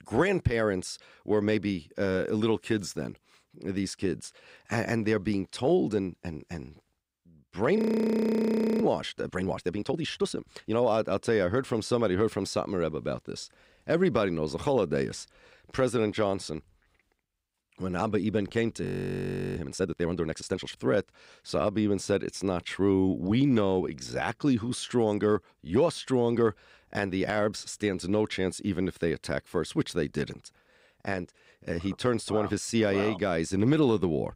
grandparents were maybe uh, little kids then, these kids. And, and they're being told and, and, and brainwashed, uh, brainwashed. They're being told these shtusim. You know, I, I'll tell you, I heard from somebody, heard from Satmareb about this. Everybody knows, a choladeus, President Johnson. When Abba Ibn came to him and said that they're under an existential threat, so Abba Ibn said, It's not true. We know exactly who's stronger. You're stronger. And the Arabs stand no chance even if they attack first, which they didn't. And uh, he turns to one wow. of his CIA wow. guys in the middle of the war